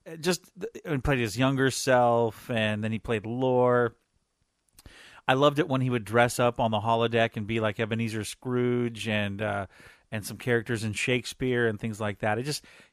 just and played his younger self and then he played Lore. I loved it when he would dress up on the holodeck and be like Ebenezer Scrooge and uh and some characters in shakespeare and things like that it just